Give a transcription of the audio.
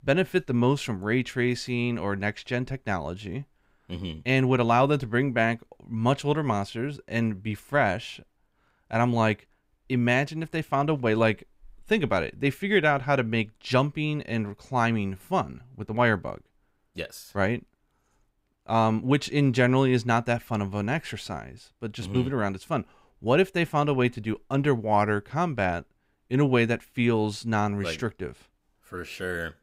benefit the most from ray tracing or next-gen technology mm-hmm. and would allow them to bring back much older monsters and be fresh and i'm like imagine if they found a way like think about it they figured out how to make jumping and climbing fun with the wire bug yes right um, which in general is not that fun of an exercise but just mm-hmm. moving it around is fun what if they found a way to do underwater combat in a way that feels non-restrictive, like, for sure.